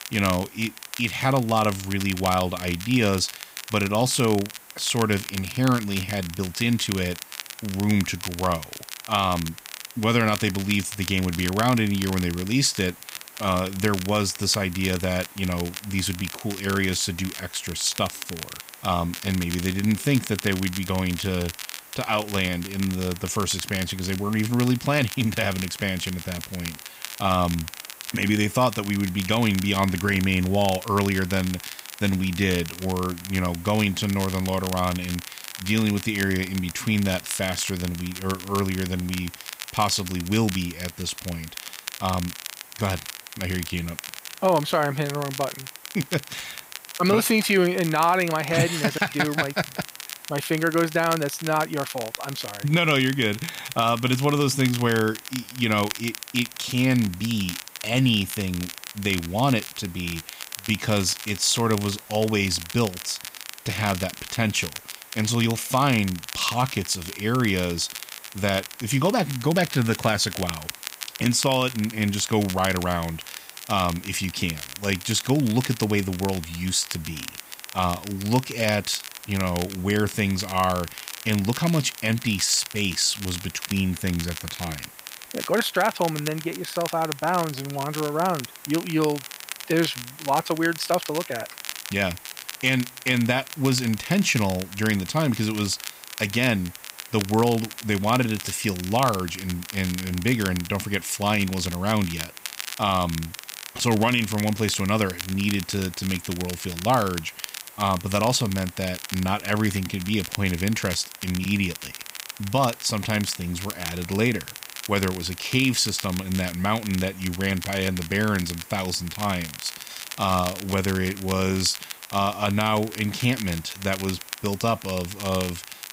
you know, it, it had a lot of really wild ideas, but it also sort of inherently had built into it room to grow. Um whether or not they believed that the game would be around in a year when they released it, uh there was this idea that, you know, these would be cool areas to do extra stuff for. Um and maybe they didn't think that they would be going to to Outland in the the first expansion because they weren't even really planning to have an expansion at that point. Um Maybe they thought that we would be going beyond the gray main wall earlier than than we did, or you know, going to Northern Loderon and dealing with the area in between that faster than we or earlier than we possibly will be at this point. Um go ahead. I hear you keying up. Oh, I'm sorry, I'm hitting the wrong button. I'm but- listening to you and nodding in my head and as I do my my finger goes down. That's not your fault. I'm sorry. No, no, you're good. Uh, but it's one of those things where you know it it can be anything they want it to be because it sort of was always built to have that potential and so you'll find pockets of areas that if you go back go back to the classic wow install it and, and just go right around um, if you can like just go look at the way the world used to be uh, look at you know where things are and look how much empty space was between things at the time. Yeah, go to Stratholm and then get yourself out of bounds and wander around. You'll, you'll, there's lots of weird stuff to look at. Yeah, and and that was intentional during the time because it was, again, the world they wanted it to feel large and and, and bigger. And don't forget, flying wasn't around yet. Um, so running from one place to another needed to to make the world feel large, uh, but that also meant that not everything could be a point of interest immediately. But sometimes things were added later. Whether it was a cave system in that mountain that you ran by in the Barrens a thousand times, uh, whether it was uh, a now encampment that was built up of of uh,